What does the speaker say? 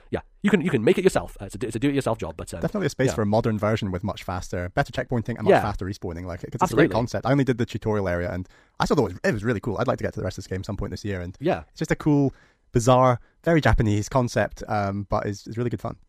yeah you can you can make it yourself. Uh, it's, a, it's a do-it-yourself job. But um, definitely a space yeah. for a modern version with much faster, better checkpointing and yeah. much faster respawning. Like, cause it's a great concept. I only did the tutorial area and I still thought it was, it was really cool. I'd like to get to the rest of this game some point this year. And yeah, it's just a cool, bizarre, very Japanese concept, um, but it's, it's really good fun.